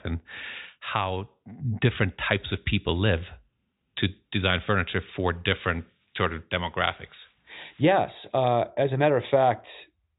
in how different types of people live to design furniture for different sort of demographics. Yes, uh, as a matter of fact,